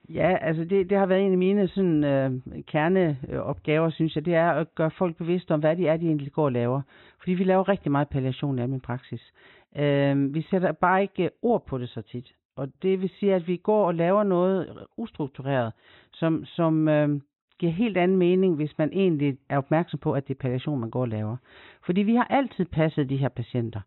Ja, altså det, det har været en af mine øh, kerneopgaver, øh, synes jeg, det er at gøre folk bevidste om, hvad det er, de egentlig går og laver. Fordi vi laver rigtig meget palliation i min praksis. Øh, vi sætter bare ikke ord på det så tit. Og det vil sige, at vi går og laver noget ustruktureret, som, som øh, giver helt anden mening, hvis man egentlig er opmærksom på, at det er palliation, man går og laver. Fordi vi har altid passet de her patienter.